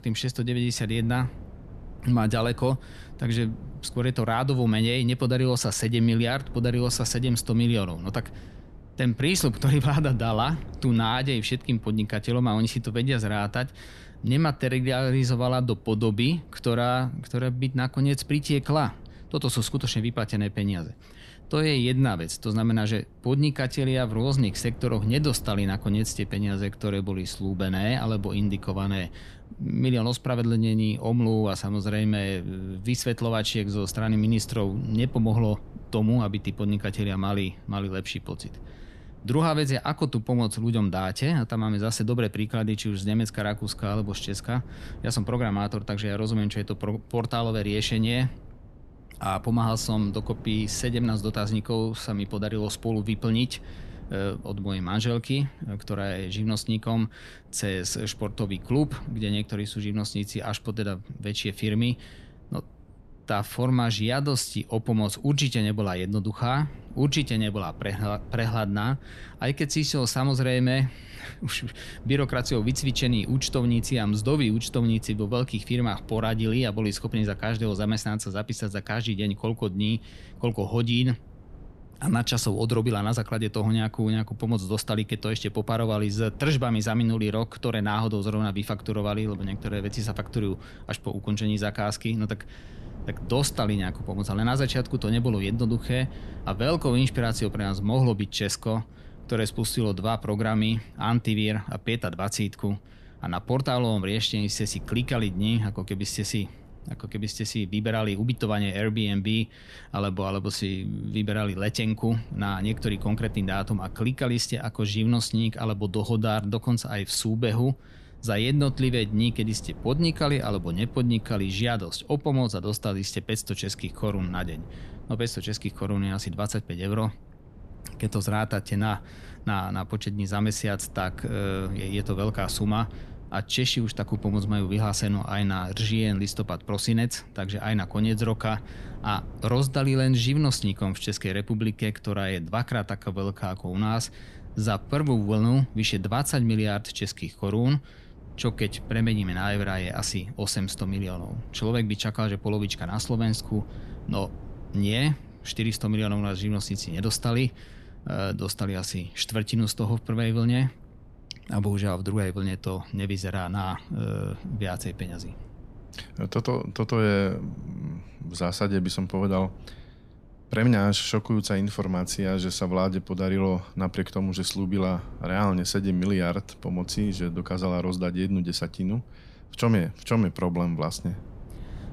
tým 691 má ďaleko, takže skôr je to rádovo menej, nepodarilo sa 7 miliard, podarilo sa 700 miliónov. No tak ten prísľub, ktorý vláda dala, tú nádej všetkým podnikateľom a oni si to vedia zrátať, nematerializovala do podoby, ktorá, ktorá by nakoniec pritiekla. Toto sú skutočne vyplatené peniaze. To je jedna vec. To znamená, že podnikatelia v rôznych sektoroch nedostali nakoniec tie peniaze, ktoré boli slúbené alebo indikované. Milión ospravedlnení, omluv a samozrejme vysvetľovačiek zo strany ministrov nepomohlo tomu, aby tí podnikatelia mali, mali lepší pocit. Druhá vec je, ako tú pomoc ľuďom dáte. A tam máme zase dobré príklady, či už z Nemecka, Rakúska alebo z Česka. Ja som programátor, takže ja rozumiem, čo je to portálové riešenie. A pomáhal som, dokopy 17 dotazníkov sa mi podarilo spolu vyplniť od mojej manželky, ktorá je živnostníkom, cez športový klub, kde niektorí sú živnostníci až po teda väčšie firmy tá forma žiadosti o pomoc určite nebola jednoduchá, určite nebola prehľadná, aj keď si so, samozrejme už byrokraciou vycvičení účtovníci a mzdoví účtovníci vo veľkých firmách poradili a boli schopní za každého zamestnanca zapísať za každý deň koľko dní, koľko hodín a na časov odrobila na základe toho nejakú, nejakú pomoc dostali, keď to ešte poparovali s tržbami za minulý rok, ktoré náhodou zrovna vyfakturovali, lebo niektoré veci sa fakturujú až po ukončení zakázky. No tak tak dostali nejakú pomoc. Ale na začiatku to nebolo jednoduché a veľkou inšpiráciou pre nás mohlo byť Česko, ktoré spustilo dva programy, Antivír a 5 a 20 a na portálovom riešení ste si klikali dni, ako keby ste si ako keby ste si vyberali ubytovanie Airbnb, alebo, alebo si vyberali letenku na niektorý konkrétny dátum a klikali ste ako živnostník alebo dohodár dokonca aj v súbehu, za jednotlivé dni, kedy ste podnikali alebo nepodnikali žiadosť o pomoc a dostali ste 500 českých korún na deň. No 500 českých korún je asi 25 eur. Keď to zrátate na, na, na početní za mesiac, tak je, je, to veľká suma. A Češi už takú pomoc majú vyhlásenú aj na žien listopad, prosinec, takže aj na koniec roka. A rozdali len živnostníkom v Českej republike, ktorá je dvakrát taká veľká ako u nás, za prvú vlnu vyše 20 miliard českých korún, čo keď premeníme na Eurá je asi 800 miliónov. Človek by čakal, že polovička na Slovensku, no nie, 400 miliónov nás živnostníci nedostali. Dostali asi štvrtinu z toho v prvej vlne. A bohužiaľ v druhej vlne to nevyzerá na viacej peňazí. Toto, toto je v zásade, by som povedal, pre mňa až šokujúca informácia, že sa vláde podarilo, napriek tomu, že slúbila reálne 7 miliard pomoci, že dokázala rozdať jednu desatinu. V čom je, v čom je problém vlastne?